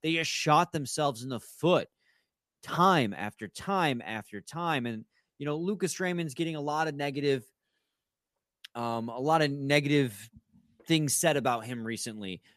They just shot themselves in the foot time after time after time. And, you know, Lucas Raymond's getting a lot of negative. Um, a lot of negative things said about him recently